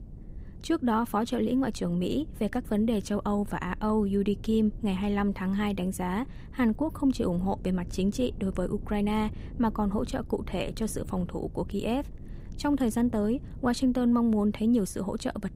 Trước đó, Phó trợ lý Ngoại trưởng Mỹ về các vấn đề châu Âu và Á-Âu Yudi Kim ngày 25 tháng 2 đánh giá Hàn Quốc không chỉ ủng hộ về mặt chính trị đối với Ukraine mà còn hỗ trợ cụ thể cho sự phòng thủ của Kiev. Trong thời gian tới, Washington mong muốn thấy nhiều sự hỗ trợ vật